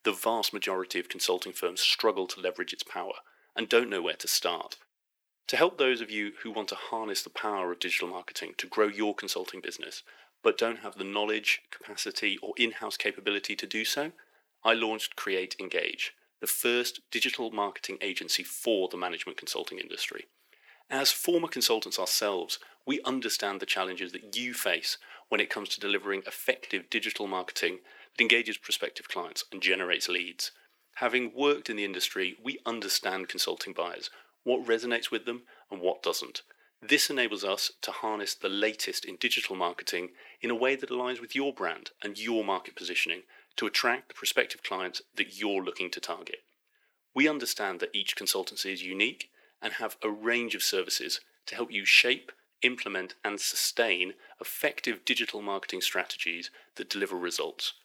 the vast majority of consulting firms struggle to leverage its power and don't know where to start. To help those of you who want to harness the power of digital marketing to grow your consulting business, but don't have the knowledge, capacity, or in house capability to do so, I launched Create Engage, the first digital marketing agency for the management consulting industry. As former consultants ourselves, we understand the challenges that you face when it comes to delivering effective digital marketing that engages prospective clients and generates leads. Having worked in the industry, we understand consulting buyers. What resonates with them and what doesn't. This enables us to harness the latest in digital marketing in a way that aligns with your brand and your market positioning to attract the prospective clients that you're looking to target. We understand that each consultancy is unique and have a range of services to help you shape, implement, and sustain effective digital marketing strategies that deliver results,